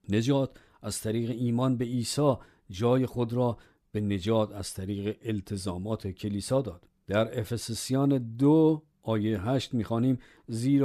نجات از طریق ایمان به عیسی جای خود را به نجات از طریق التزامات کلیسا داد در افسسیان دو آیه هشت میخوانیم زیرا